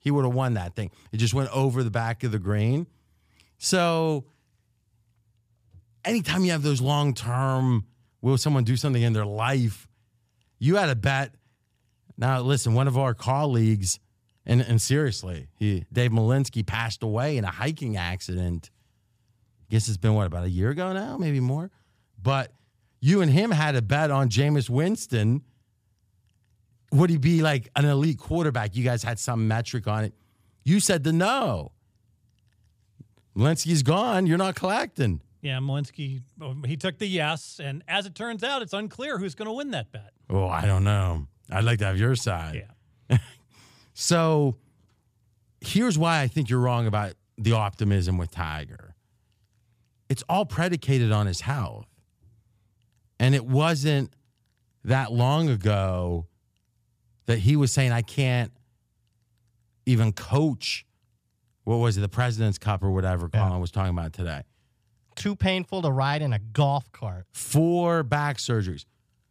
he would have won that thing. It just went over the back of the grain. So anytime you have those long term will someone do something in their life, you had a bet. now listen, one of our colleagues, and, and seriously, he Dave Malinsky passed away in a hiking accident. guess it's been what about a year ago now, maybe more. But you and him had a bet on Jameis Winston. Would he be like an elite quarterback? You guys had some metric on it. You said the no. Malinsky's gone. You're not collecting. Yeah, Malinsky, he took the yes. And as it turns out, it's unclear who's going to win that bet. Oh, I don't know. I'd like to have your side. Yeah. so here's why I think you're wrong about the optimism with Tiger it's all predicated on his health. And it wasn't that long ago. That he was saying I can't even coach what was it, the president's cup or whatever yeah. I was talking about today. Too painful to ride in a golf cart. Four back surgeries.